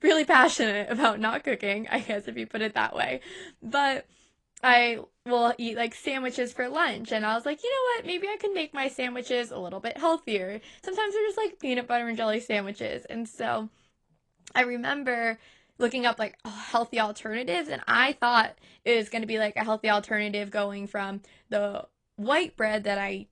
really passionate about not cooking, I guess, if you put it that way. But I. Will eat like sandwiches for lunch. And I was like, you know what? Maybe I can make my sandwiches a little bit healthier. Sometimes they're just like peanut butter and jelly sandwiches. And so I remember looking up like healthy alternatives. And I thought it was going to be like a healthy alternative going from the white bread that I